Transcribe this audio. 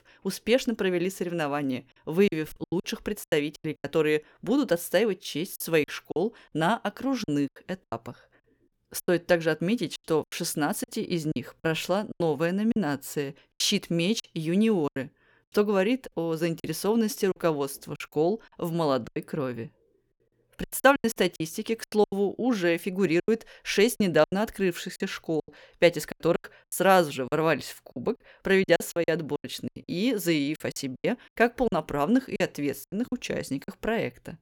успешно провели соревнования, выявив лучших представителей, которые будут отстаивать честь своих школ на окружных этапах. Стоит также отметить, что в 16 из них прошла новая номинация «Щит-меч юниоры», что говорит о заинтересованности руководства школ в молодой крови. В представленной статистике, к слову, уже фигурирует 6 недавно открывшихся школ, 5 из которых сразу же ворвались в кубок, проведя свои отборочные и заявив о себе как полноправных и ответственных участниках проекта.